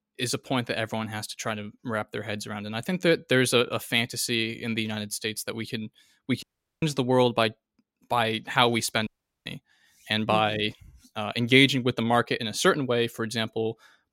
is a point that everyone has to try to wrap their heads around. And I think that there's a, a fantasy in the United States that we can we can change the world by by how we spend money and by uh, engaging with the market in a certain way, for example,